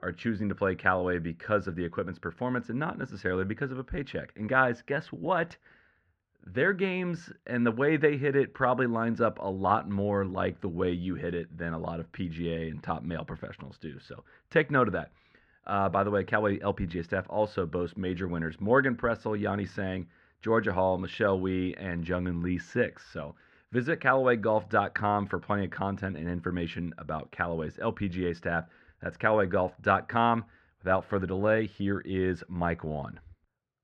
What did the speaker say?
are choosing to play Callaway because of the equipment's performance and not necessarily because of a paycheck. And guys, guess what? Their games and the way they hit it probably lines up a lot more like the way you hit it than a lot of PGA and top male professionals do. So take note of that. Uh, by the way, Callaway LPGA staff also boasts major winners Morgan Pressel, Yanni Sang, Georgia Hall, Michelle Wee, and Jung and Lee Six. So Visit callawaygolf.com for plenty of content and information about Callaway's LPGA staff. That's callawaygolf.com. Without further delay, here is Mike Wan.